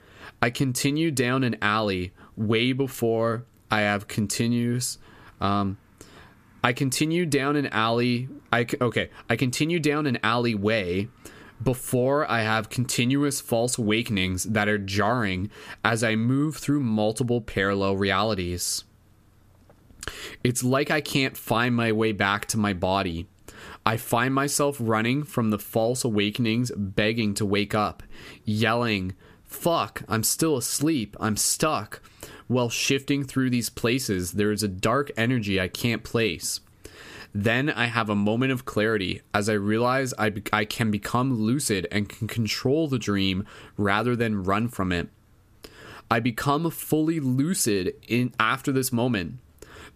I continue down an alley way before I have continues. Um I continue down an alley I okay, I continue down an alley way before I have continuous false awakenings that are jarring as I move through multiple parallel realities, it's like I can't find my way back to my body. I find myself running from the false awakenings, begging to wake up, yelling, Fuck, I'm still asleep, I'm stuck. While shifting through these places, there is a dark energy I can't place. Then I have a moment of clarity as I realize I, be- I can become lucid and can control the dream rather than run from it. I become fully lucid in- after this moment.